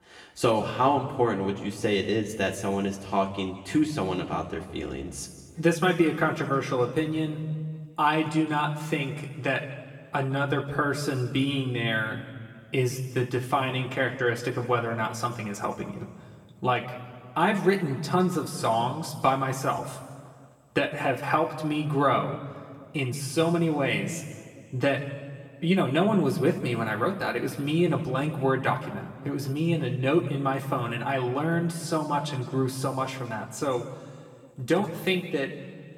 So, how important would you say it is that someone is talking to someone about their feelings? This might be a controversial opinion. I do not think that another person being there is the defining characteristic of whether or not something is helping you. Like, I've written tons of songs by myself that have helped me grow in so many ways that, you know, no one was with me when I wrote that. It was me in a blank Word document, it was me in a note in my phone, and I learned so much and grew so much from that. So, don't think that.